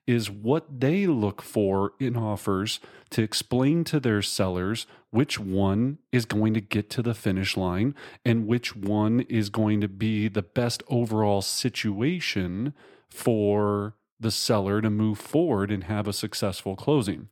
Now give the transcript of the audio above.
is what they look for in offers to explain to their sellers which one is going to get to the finish line and which one is going to be the best overall situation for the seller to move forward and have a successful closing